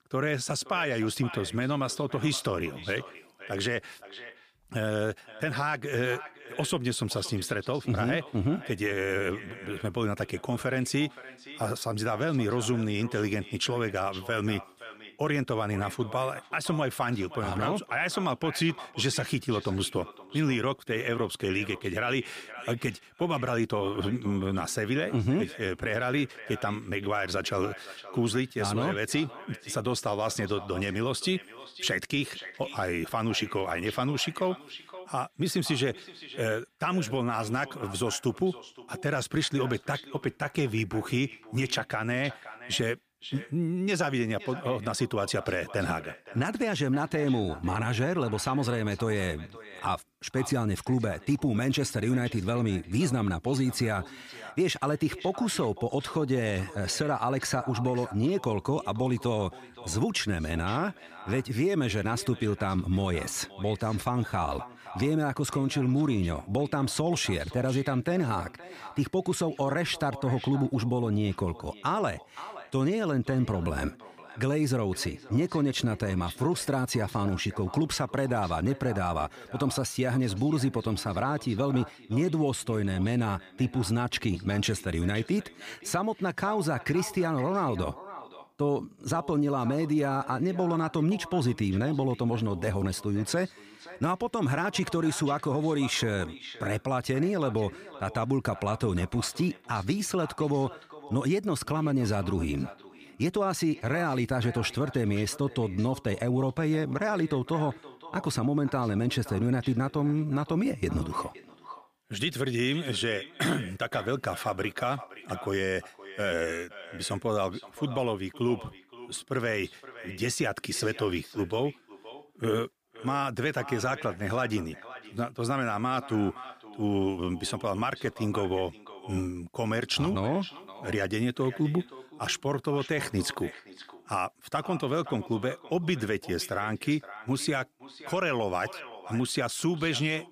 ktoré sa spájajú s týmto zmenom a s touto históriou. Hej. Takže ten Hák, osobne som sa s ním stretol v Prahe, uh-huh, uh-huh. keď e, sme boli na takej konferencii a sa mi zdá veľmi rozumný, inteligentný človek a veľmi orientovaný na futbal. Aj, aj som ho aj fandil, A aj, aj som mal pocit, že sa chytilo tomu Minulý rok v tej Európskej líge, keď hrali, keď pobabrali to na Sevile, uh-huh. keď prehrali, keď tam Maguire začal kúzliť tie Áno. svoje veci, sa dostal vlastne do, do nemilosti všetkých, aj fanúšikov, aj nefanúšikov. A myslím si, že tam už bol náznak v zostupu a teraz prišli opäť, tak, opäť také výbuchy, nečakané, že nezavidenia na situácia pre ten Hag. Nadviažem na tému manažer, lebo samozrejme to je a špeciálne v klube typu Manchester United veľmi významná pozícia. Vieš, ale tých pokusov po odchode sra Alexa už bolo niekoľko a boli to zvučné mená, veď vieme, že nastúpil tam Mojes, bol tam Fanchal, vieme, ako skončil Mourinho, bol tam Solšier, teraz je tam Ten Tých pokusov o reštart toho klubu už bolo niekoľko. Ale to nie je len ten problém. Glazerovci, nekonečná téma, frustrácia fanúšikov, klub sa predáva, nepredáva, potom sa stiahne z burzy, potom sa vráti veľmi nedôstojné mená typu značky Manchester United. Samotná kauza Christian Ronaldo, to zaplnila média a nebolo na tom nič pozitívne, bolo to možno dehonestujúce. No a potom hráči, ktorí sú, ako hovoríš, preplatení, lebo tá tabulka platov nepustí a výsledkovo No jedno sklamanie za druhým. Je to asi realita, že to štvrté miesto, to dno v tej Európe je realitou toho, ako sa momentálne Manchester United na tom, na tom je jednoducho. Vždy tvrdím, že taká veľká fabrika, ako je, by som povedal, futbalový klub z prvej desiatky svetových klubov, mm. má dve také základné hladiny. To znamená, má tu, by som povedal, marketingovo-komerčnú riadenie toho klubu a športovo-technickú. A v takomto veľkom klube obidve tie stránky musia korelovať a musia súbežne